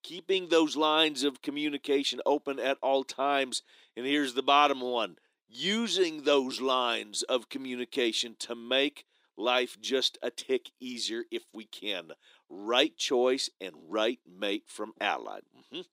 keeping those lines of communication open at all times. And here's the bottom one using those lines of communication to make. Life just a tick easier if we can. Right choice and right mate from Allied. Mm-hmm.